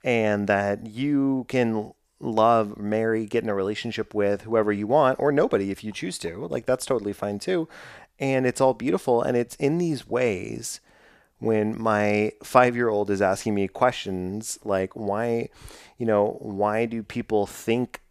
and that you can love marry get in a relationship with whoever you want or nobody if you choose to like that's totally fine too and it's all beautiful and it's in these ways when my five-year-old is asking me questions like why you know why do people think